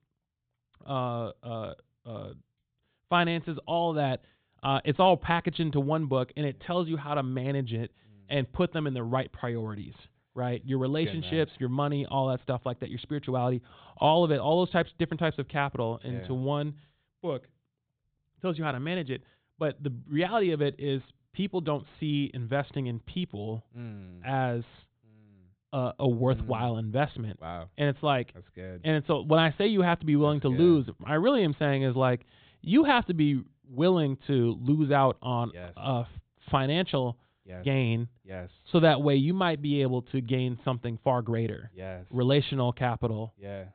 uh, uh, finances all that uh, it's all packaged into one book and it tells you how to manage it mm. and put them in the right priorities right your relationships nice. your money all that stuff like that your spirituality all of it all those types different types of capital into yeah. one book Tells you how to manage it. But the reality of it is, people don't see investing in people mm. as mm. A, a worthwhile mm. investment. Wow. And it's like, that's good. And so, when I say you have to be willing that's to good. lose, I really am saying is like, you have to be willing to lose out on yes. a financial yes. gain. Yes. So that way you might be able to gain something far greater. Yes. Relational capital